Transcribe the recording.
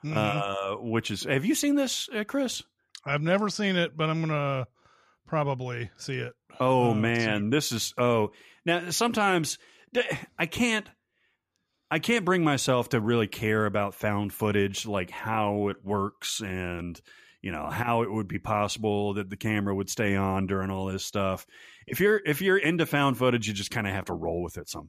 uh, which is—have you seen this, Chris? I've never seen it, but I'm gonna probably see it. Oh uh, man, see. this is oh now sometimes. I can't, I can't bring myself to really care about found footage, like how it works and you know how it would be possible that the camera would stay on during all this stuff. If you're if you're into found footage, you just kind of have to roll with it